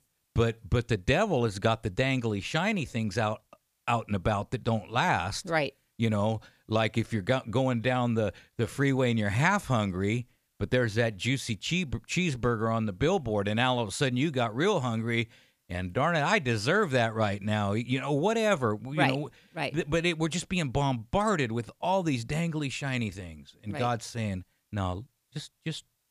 But but the devil has got the dangly shiny things out. Out and about that don't last, right? You know, like if you're go- going down the the freeway and you're half hungry, but there's that juicy cheese- cheeseburger on the billboard, and now all of a sudden you got real hungry, and darn it, I deserve that right now. You know, whatever, you right, know, right. Th- But it, we're just being bombarded with all these dangly shiny things, and right. God's saying, no, just just